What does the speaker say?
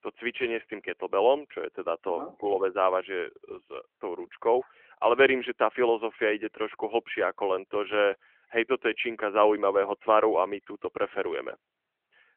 to cvičenie s tým kettlebellom, čo je teda to uh-huh. kulové závaže s tou ručkou. Ale verím, že tá filozofia ide trošku hlbšie ako len to, že hej, toto je činka zaujímavého tvaru a my túto preferujeme.